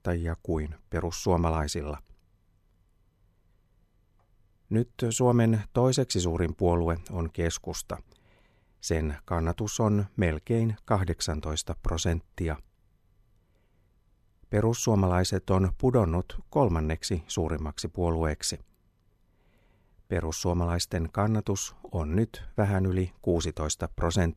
kuin perussuomalaisilla. Nyt Suomen toiseksi suurin puolue on keskusta. Sen kannatus on melkein 18 prosenttia. Perussuomalaiset on pudonnut kolmanneksi suurimmaksi puolueeksi. Perussuomalaisten kannatus on nyt vähän yli 16